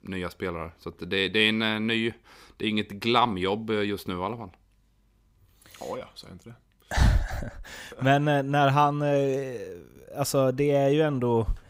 nya spelare. Så att det, det är en, en ny, det är inget glamjobb eh, just nu i alla fall. Oh ja, ja, är inte det. Men när han, eh, alltså det är ju ändå...